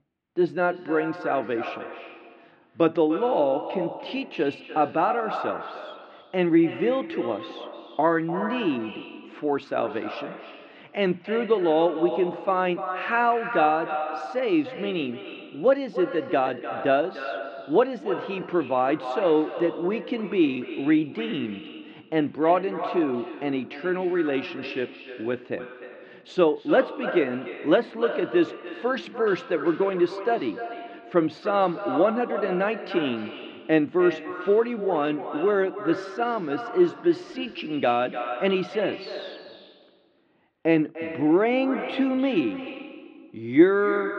does not bring salvation but the law can teach us about ourselves and reveal to us our need for salvation and through the law we can find how god saves meaning what is it that God does? What is it that He provides so that we can be redeemed and brought into an eternal relationship with Him? So let's begin. Let's look at this first verse that we're going to study from Psalm 119 and verse 41, where the psalmist is beseeching God and he says, And bring to me your